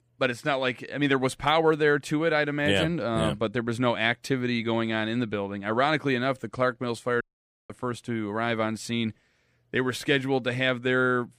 but it's not like, I mean, there was power there to it, I'd imagine, yeah, uh, yeah. but there was no activity going on in the building. Ironically enough, the Clark Mills Fire the first to arrive on scene, they were scheduled to have their